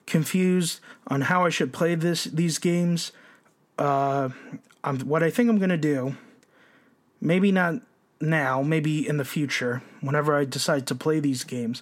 confused on how I should play this. These games. Uh, I'm, what I think I'm gonna do. Maybe not now. Maybe in the future. Whenever I decide to play these games,